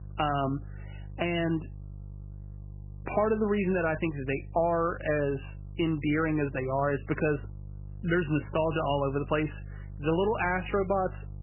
Um, and part of the reason that I think that they are as endearing as they are is because there's nostalgia all over the place. The little astrobots